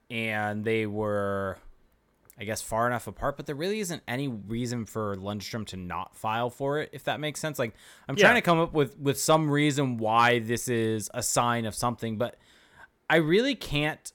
and they were I guess far enough apart but there really isn't any reason for Lundstrom to not file for it if that makes sense. Like I'm trying yeah. to come up with with some reason why this is a sign of something but I really can't